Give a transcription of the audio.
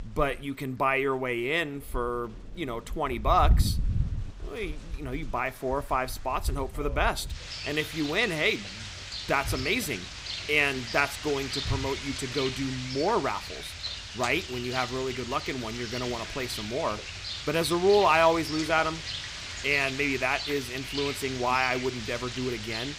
but you can buy your way in for you know twenty bucks. You know you buy four or five spots and hope for the best. And if you win, hey, that's amazing, and that's going to promote you to go do more raffles, right? When you have really good luck in one, you're going to want to play some more. But as a rule, I always lose at and maybe that is influencing why I wouldn't ever do it again